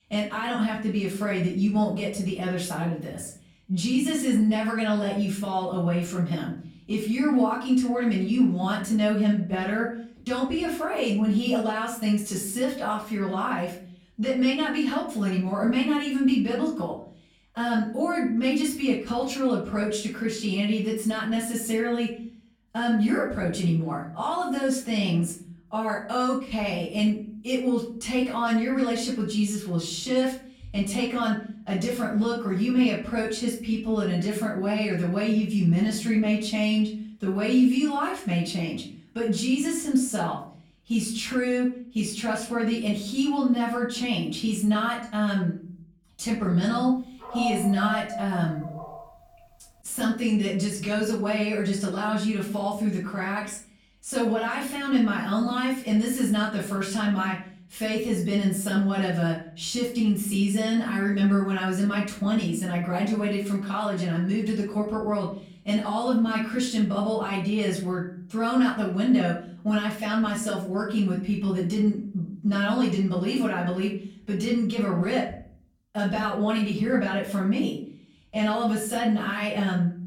and i don't have to be afraid that you won't get to the other side of this jesus is never going to let you fall away from him if you're walking toward him and you want to know him better don't be afraid when he allows things to sift off your life that may not be helpful anymore or may not even be biblical um, or it may just be a cultural approach to christianity that's not necessarily um, your approach anymore all of those things are okay and it will take on your relationship with jesus will shift and take on a different look or you may approach his people in a different way or the way you view ministry may change the way you view life may change but jesus himself he's true he's trustworthy and he will never change he's not um temperamental he is not um something that just goes away or just allows you to fall through the cracks so, what I found in my own life, and this is not the first time my faith has been in somewhat of a shifting season. I remember when I was in my 20s and I graduated from college and I moved to the corporate world, and all of my Christian bubble ideas were thrown out the window when I found myself working with people that didn't, not only didn't believe what I believed, but didn't give a rip about wanting to hear about it from me. And all of a sudden, I um,